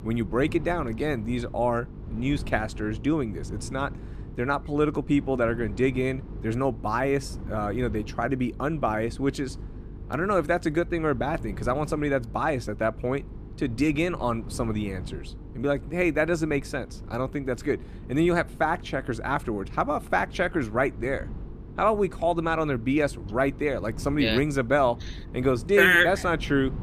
when you break it down again, these are newscasters doing this. It's not, they're not political people that are going to dig in. There's no bias. Uh, you know, they try to be unbiased, which is, I don't know if that's a good thing or a bad thing, because I want somebody that's biased at that point to dig in on some of the answers and be like, hey, that doesn't make sense. I don't think that's good. And then you'll have fact checkers afterwards. How about fact checkers right there? How about we call them out on their BS right there? Like somebody yeah. rings a bell and goes, "Dude, that's not true.